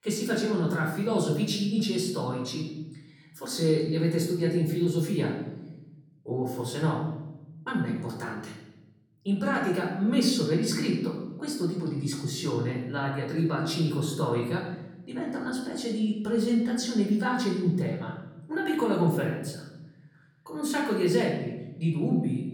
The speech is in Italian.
che si facevano tra filosofi cinici e stoici. Forse li avete studiati in filosofia, o forse no, ma non è importante. In pratica, messo per iscritto, questo tipo di discussione, la diatriba cinico-stoica, diventa una specie di presentazione vivace di un tema, una piccola conferenza con un sacco di esempi, di dubbi